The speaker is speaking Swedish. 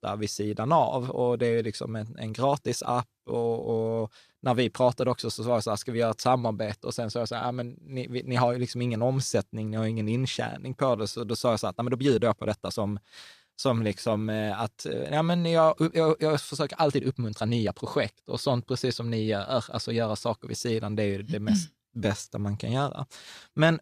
vid sidan av och det är liksom en, en gratis app och, och när vi pratade också så sa jag så här, ska vi göra ett samarbete? Och sen sa jag så här, ja, men ni, ni har ju liksom ingen omsättning, ni har ingen intjäning på det. Så då sa jag så här, ja, men då bjuder jag på detta som, som liksom att ja, men jag, jag, jag försöker alltid uppmuntra nya projekt och sånt precis som ni gör, alltså göra saker vid sidan, det är ju det mest bästa man kan göra. Men